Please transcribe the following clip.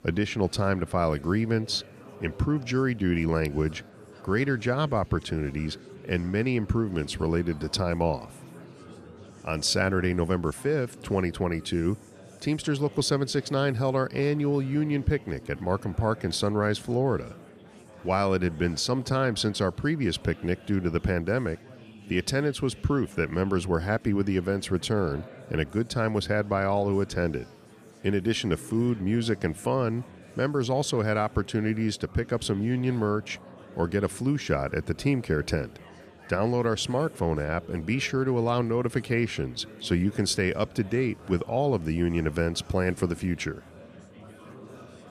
additional time to file a grievance, improved jury duty language, greater job opportunities, and many improvements related to time off. On Saturday, November 5, 2022, Teamsters Local 769 held our annual union picnic at Markham Park in Sunrise, Florida. While it had been some time since our previous picnic due to the pandemic, the attendance was proof that members were happy with the event's return, and a good time was had by all who attended. In addition to food, music, and fun, members also had opportunities to pick up some union merch or get a flu shot at the team care tent. Download our smartphone app and be sure to allow notifications so you can stay up to date with all of the union events planned for the future.